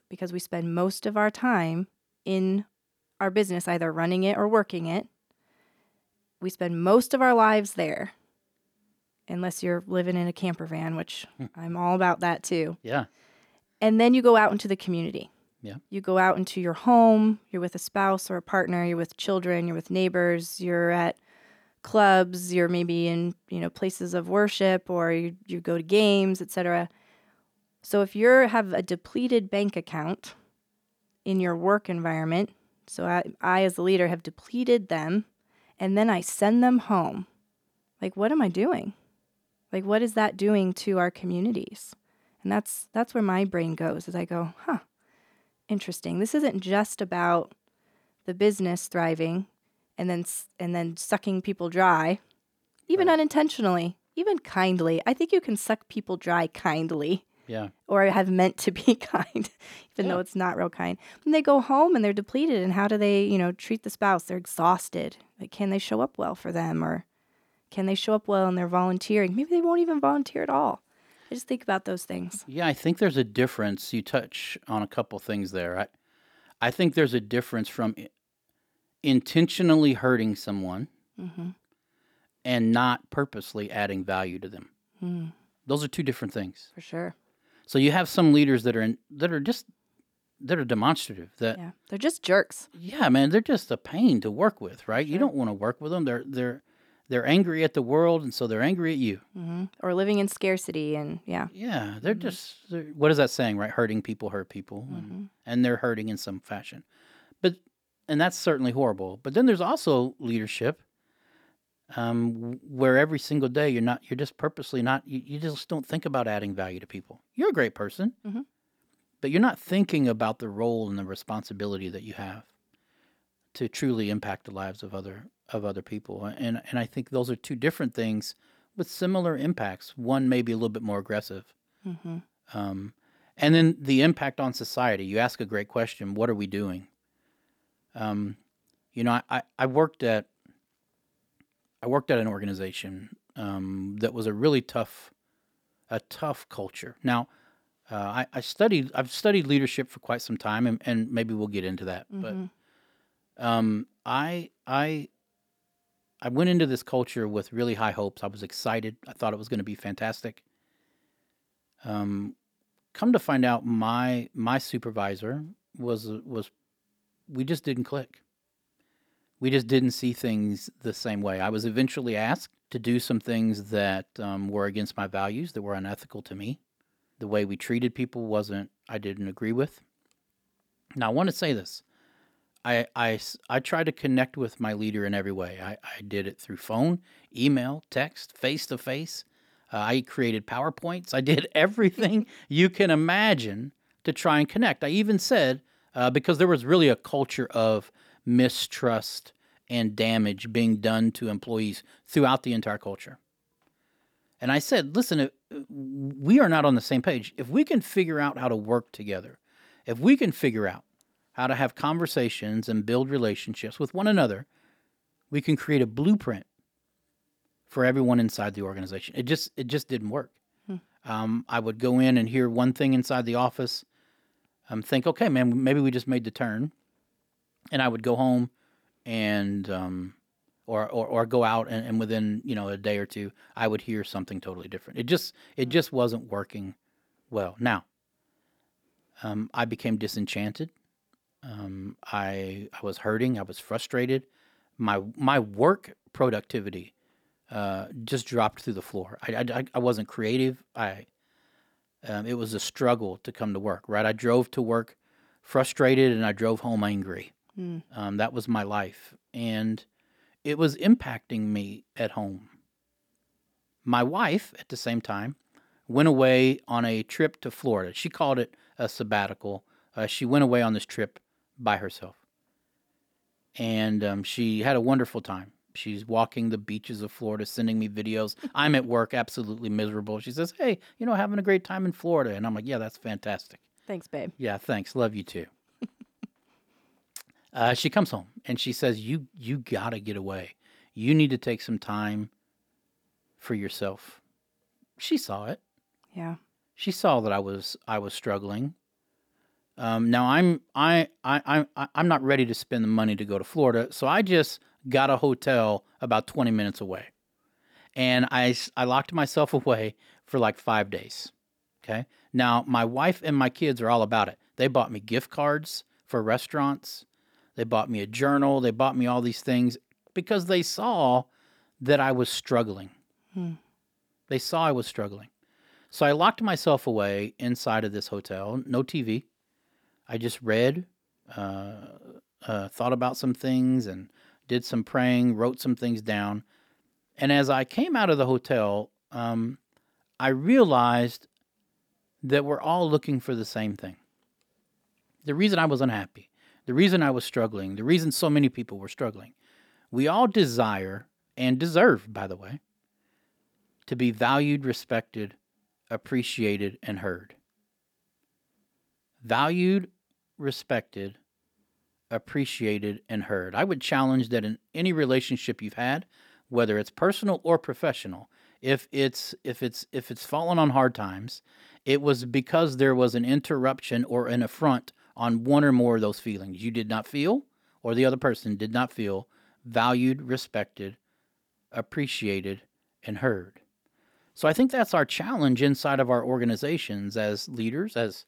because we spend most of our time in our business, either running it or working it. We spend most of our lives there unless you're living in a camper van which I'm all about that too. Yeah. And then you go out into the community. Yeah. You go out into your home, you're with a spouse or a partner, you're with children, you're with neighbors, you're at clubs, you're maybe in, you know, places of worship or you, you go to games, etc. So if you have a depleted bank account in your work environment, so I, I as a leader have depleted them and then I send them home. Like what am I doing? like what is that doing to our communities and that's, that's where my brain goes as i go huh interesting this isn't just about the business thriving and then, and then sucking people dry even right. unintentionally even kindly i think you can suck people dry kindly yeah, or have meant to be kind even yeah. though it's not real kind and they go home and they're depleted and how do they you know treat the spouse they're exhausted like can they show up well for them or can they show up well and they're volunteering? Maybe they won't even volunteer at all. I just think about those things. Yeah, I think there's a difference. You touch on a couple things there. I, I think there's a difference from intentionally hurting someone mm-hmm. and not purposely adding value to them. Mm. Those are two different things, for sure. So you have some leaders that are in, that are just that are demonstrative. That yeah. they're just jerks. Yeah, man, they're just a pain to work with, right? Sure. You don't want to work with them. They're they're they're angry at the world, and so they're angry at you. Mm-hmm. Or living in scarcity, and yeah. Yeah, they're mm-hmm. just. They're, what is that saying? Right, hurting people hurt people, mm-hmm. and they're hurting in some fashion. But and that's certainly horrible. But then there's also leadership, um, where every single day you're not, you're just purposely not. You, you just don't think about adding value to people. You're a great person, mm-hmm. but you're not thinking about the role and the responsibility that you have. To truly impact the lives of other of other people, and and I think those are two different things with similar impacts. One may be a little bit more aggressive, mm-hmm. um, and then the impact on society. You ask a great question: What are we doing? Um, you know, I, I, I worked at I worked at an organization um, that was a really tough a tough culture. Now, uh, I, I studied I've studied leadership for quite some time, and and maybe we'll get into that, mm-hmm. but um I, I I went into this culture with really high hopes. I was excited. I thought it was going to be fantastic. Um, come to find out my my supervisor was was we just didn't click. we just didn't see things the same way. I was eventually asked to do some things that um, were against my values that were unethical to me. The way we treated people wasn't I didn't agree with. Now I want to say this. I, I, I tried to connect with my leader in every way. I, I did it through phone, email, text, face to face. I created PowerPoints. I did everything you can imagine to try and connect. I even said, uh, because there was really a culture of mistrust and damage being done to employees throughout the entire culture. And I said, listen, we are not on the same page. If we can figure out how to work together, if we can figure out how to have conversations and build relationships with one another? We can create a blueprint for everyone inside the organization. It just it just didn't work. Hmm. Um, I would go in and hear one thing inside the office. i um, think, okay, man, maybe we just made the turn, and I would go home, and um, or, or or go out, and, and within you know a day or two, I would hear something totally different. It just it just wasn't working well. Now, um, I became disenchanted. Um, I, I was hurting, I was frustrated. my, my work productivity uh, just dropped through the floor. I, I, I wasn't creative. I um, it was a struggle to come to work, right? I drove to work frustrated and I drove home angry. Mm. Um, that was my life. And it was impacting me at home. My wife, at the same time, went away on a trip to Florida. She called it a sabbatical. Uh, she went away on this trip by herself and um, she had a wonderful time she's walking the beaches of florida sending me videos i'm at work absolutely miserable she says hey you know having a great time in florida and i'm like yeah that's fantastic thanks babe yeah thanks love you too uh, she comes home and she says you you gotta get away you need to take some time for yourself she saw it yeah she saw that i was i was struggling. Um, now, I'm, I, I, I, I'm not ready to spend the money to go to Florida. So I just got a hotel about 20 minutes away. And I, I locked myself away for like five days. Okay. Now, my wife and my kids are all about it. They bought me gift cards for restaurants, they bought me a journal, they bought me all these things because they saw that I was struggling. Hmm. They saw I was struggling. So I locked myself away inside of this hotel, no TV. I just read, uh, uh, thought about some things, and did some praying, wrote some things down. And as I came out of the hotel, um, I realized that we're all looking for the same thing. The reason I was unhappy, the reason I was struggling, the reason so many people were struggling, we all desire and deserve, by the way, to be valued, respected, appreciated, and heard. Valued respected, appreciated and heard. I would challenge that in any relationship you've had, whether it's personal or professional, if it's, if it's if it's fallen on hard times, it was because there was an interruption or an affront on one or more of those feelings. You did not feel or the other person did not feel valued, respected, appreciated and heard. So I think that's our challenge inside of our organizations as leaders, as